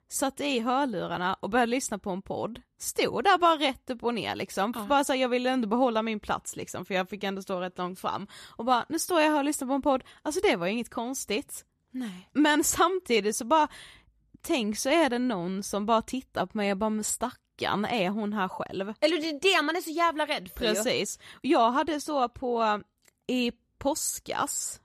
satte i hörlurarna och började lyssna på en podd, stod där bara rätt upp och ner liksom, ja. för bara såhär jag ville ändå behålla min plats liksom för jag fick ändå stå rätt långt fram och bara nu står jag här och lyssnar på en podd, alltså det var ju inget konstigt. Nej. Men samtidigt så bara, tänk så är det någon som bara tittar på mig och bara med stark är hon här själv. Eller det är det man är så jävla rädd för Precis! Jag hade så på i påskas